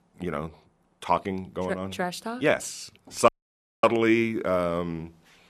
you know, talking going tra- on? Trash talk? Yes. Subtly, um,